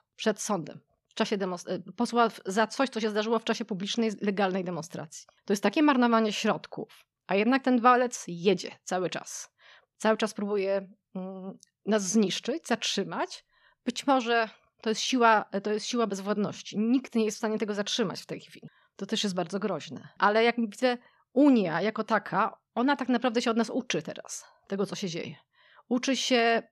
przed sądem, w czasie demonst- e, posła w, za coś, co się zdarzyło w czasie publicznej, legalnej demonstracji. To jest takie marnowanie środków. A jednak ten walec jedzie cały czas cały czas próbuje mm, nas zniszczyć, zatrzymać. Być może to jest, siła, to jest siła bezwładności. Nikt nie jest w stanie tego zatrzymać w tej chwili. To też jest bardzo groźne. Ale jak widzę, Unia jako taka, ona tak naprawdę się od nas uczy teraz tego co się dzieje. Uczy się